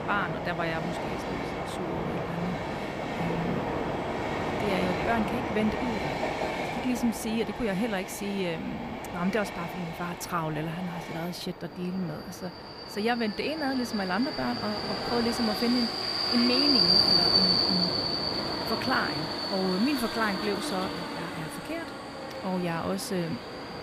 barn, og der var jeg måske sådan 6 7 år et eller andet, øh, det er jo, at børn kan ikke vente ud af. Så de kan ikke ligesom sige, og det kunne jeg heller ikke sige, øh, men det er også bare, fordi min far er travl eller han har sit eget shit at dele med. Altså, så jeg vendte indad ad, ligesom alle andre børn, og, og prøvede ligesom at finde en en mening, eller en, en, en forklaring. Og min forklaring blev så, at jeg er forkert, og jeg er også